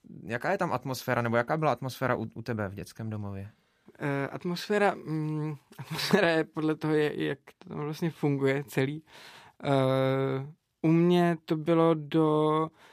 jaká je tam atmosféra, nebo jaká byla atmosféra u, u tebe v dětském domově? E, atmosféra, m, atmosféra je podle toho, je, jak to tam vlastně funguje celý. E, u mě to bylo do,